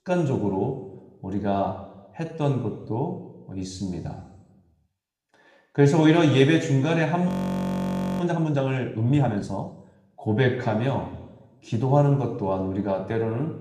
우리가 했던 것도 있습니다. 그래서 오히려 예배 중간에 한 문장 한 문장을 음미하면서 고백하며 기도하는 것 또한 우리가 때로는